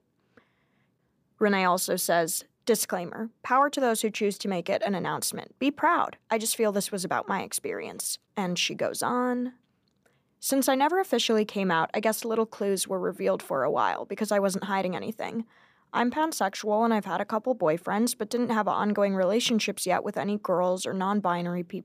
Renee also says, Disclaimer Power to those who choose to make it an announcement. Be proud. I just feel this was about my experience. And she goes on. Since I never officially came out, I guess little clues were revealed for a while because I wasn't hiding anything. I'm pansexual and I've had a couple boyfriends, but didn't have ongoing relationships yet with any girls or non binary